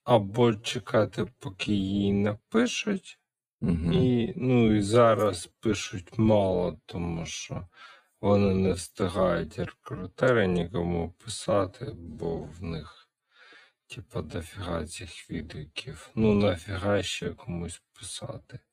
Або чекати, поки її напишуть. Uh-huh. і, Ну і зараз пишуть мало, тому що вони не встигають рекрутери нікому писати, бо в них тіпа, дофіга цих відгуків. ну, нафіга ще комусь писати.